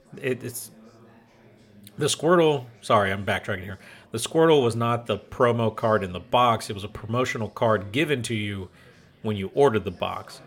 it, it's the squirtle sorry i'm backtracking here the squirtle was not the promo card in the box it was a promotional card given to you when you ordered the box